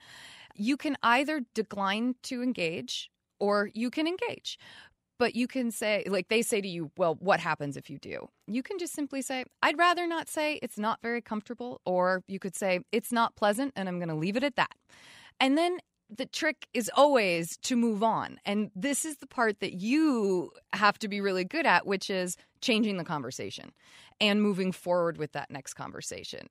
you can either decline to engage or you can engage. But you can say, like they say to you, well, what happens if you do? You can just simply say, I'd rather not say it's not very comfortable. Or you could say, it's not pleasant and I'm going to leave it at that. And then the trick is always to move on. And this is the part that you have to be really good at, which is changing the conversation and moving forward with that next conversation